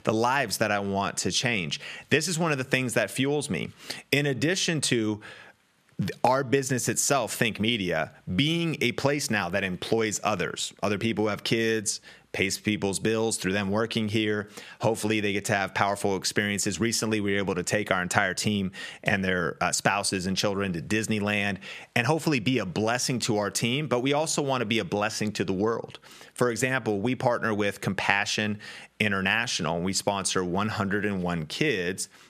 the lives that I want to change. This is one of the things that fuels me. In addition to our business itself, Think Media, being a place now that employs others, other people who have kids. Pays people's bills through them working here. Hopefully, they get to have powerful experiences. Recently, we were able to take our entire team and their uh, spouses and children to Disneyland, and hopefully, be a blessing to our team. But we also want to be a blessing to the world. For example, we partner with Compassion International. And we sponsor one hundred and one kids